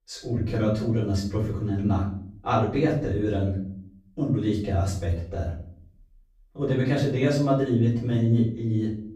skolkuratorernas professionella arbete ur en olika aspekter. Och det är väl kanske det som har drivit mig i